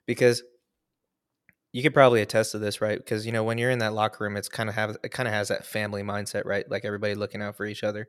because you could probably attest to this, right? because you know when you're in that locker room it's kind of have it kind of has that family mindset, right? like everybody looking out for each other.